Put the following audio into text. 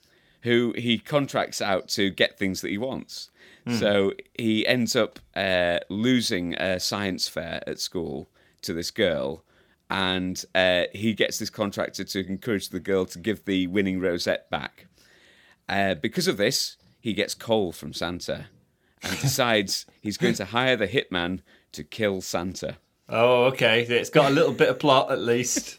who he contracts out to get things that he wants mm-hmm. so he ends up uh, losing a science fair at school to this girl And uh, he gets this contractor to encourage the girl to give the winning rosette back. Uh, Because of this, he gets coal from Santa and decides he's going to hire the hitman to kill Santa. Oh, okay. It's got a little bit of plot, at least.